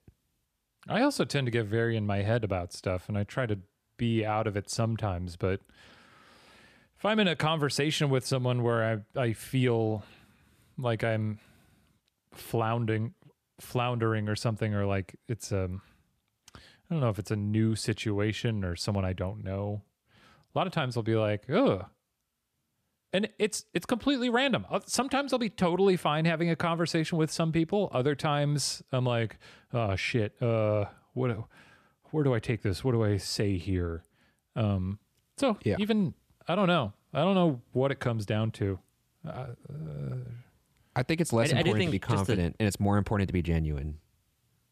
I also tend to get very in my head about stuff and I try to be out of it sometimes. But if I'm in a conversation with someone where I, I feel like I'm floundering, floundering or something or like it's a. I don't know if it's a new situation or someone I don't know. A lot of times I'll be like, "Ugh," and it's it's completely random. Sometimes I'll be totally fine having a conversation with some people. Other times I'm like, "Oh shit, uh, what? Do, where do I take this? What do I say here?" Um So yeah. even I don't know. I don't know what it comes down to. Uh, I think it's less I, important I to be confident, to- and it's more important to be genuine.